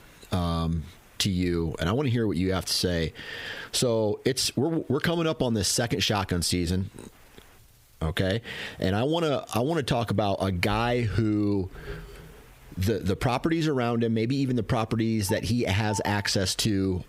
um, to you and i want to hear what you have to say so, it's, we're, we're coming up on this second shotgun season. Okay. And I want to I talk about a guy who the, the properties around him, maybe even the properties that he has access to,